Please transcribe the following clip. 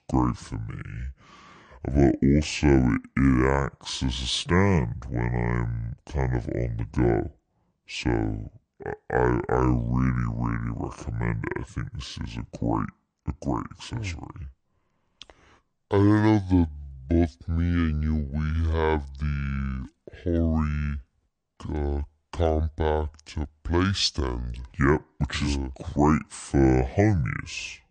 great for me. but also it, it acts as a stand when I'm kind of on the go. So I, I really really recommend it. I think this is a great a great accessory. I don't know that both me and you we have the Hori, a compact play stand. Yep, which is uh, great for home use.